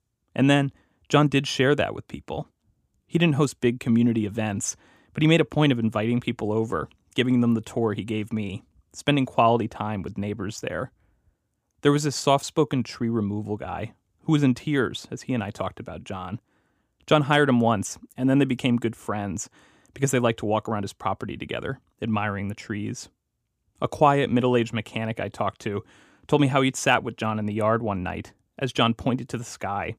And then, John did share that with people. He didn't host big community events, but he made a point of inviting people over, giving them the tour he gave me, spending quality time with neighbors there. There was this soft spoken tree removal guy who was in tears as he and I talked about John. John hired him once, and then they became good friends because they liked to walk around his property together, admiring the trees. A quiet, middle aged mechanic I talked to told me how he'd sat with John in the yard one night as John pointed to the sky.